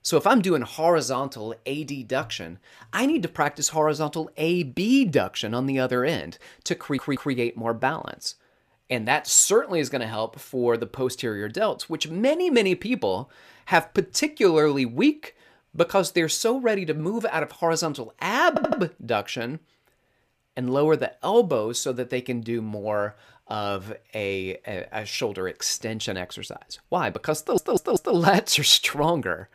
So, if I'm doing horizontal adduction, I need to practice horizontal abduction on the other end to create more balance. And that certainly is going to help for the posterior delts, which many, many people have particularly weak because they're so ready to move out of horizontal abduction and lower the elbows so that they can do more. Of a, a, a shoulder extension exercise. Why? Because the lats are stronger.